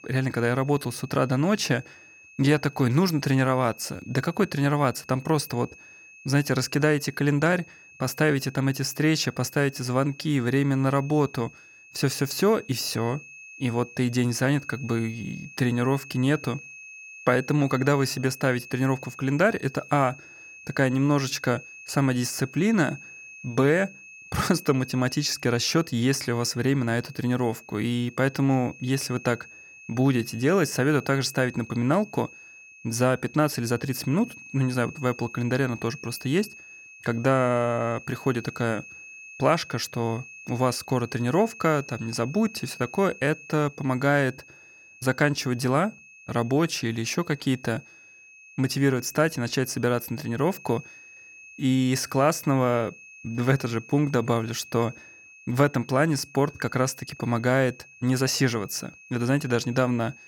реально, когда я работал с утра до ночи, я такой, нужно тренироваться. Да какой тренироваться? Там просто вот, знаете, раскидаете календарь, поставите там эти встречи, поставите звонки, время на работу, все, все, все и все. И вот ты день занят, как бы и тренировки нету. Поэтому, когда вы себе ставите тренировку в календарь, это А, такая немножечко самодисциплина, Б, Просто математический расчет, есть ли у вас время на эту тренировку. И поэтому, если вы так будете делать, советую также ставить напоминалку за 15 или за 30 минут. Ну, не знаю, вот в Apple календаре она тоже просто есть. Когда приходит такая плашка, что у вас скоро тренировка, там, не забудьте, и все такое, это помогает заканчивать дела рабочие или еще какие-то, мотивировать встать и начать собираться на тренировку. И с классного в этот же пункт добавлю, что в этом плане спорт как раз-таки помогает не засиживаться. Это, знаете, даже недавно